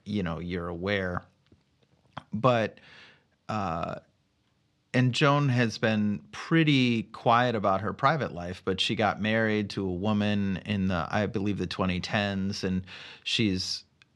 you know you're aware. But uh and joan has been pretty quiet about her private life but she got married to a woman in the i believe the 2010s and she's